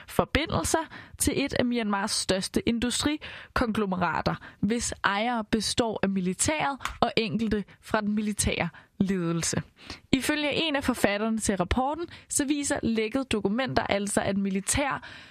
forbindelser til et af Myanmars største industri konglomerater, hvis ejere består af militæret og enkelte fra den militære ledelse. Ifølge en af forfatterne til rapporten, så viser lækkede dokumenter altså, at militær,